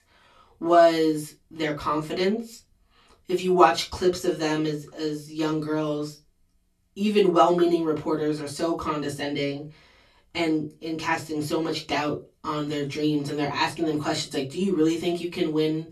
was their confidence? If you watch clips of them as, as young girls, even well-meaning reporters are so condescending and in casting so much doubt on their dreams and they're asking them questions like, do you really think you can win